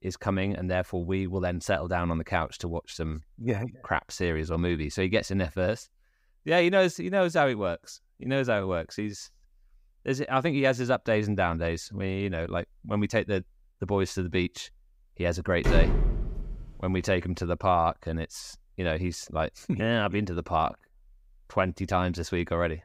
is coming, and therefore we will then settle down on the couch to watch some yeah. crap series or movie. So he gets in there first. Yeah, he knows he knows how it works. He knows how it works. He's, is it, I think he has his up days and down days. I mean, you know, like when we take the, the boys to the beach, he has a great day. When we take him to the park, and it's, you know, he's like, yeah, I've been to the park twenty times this week already.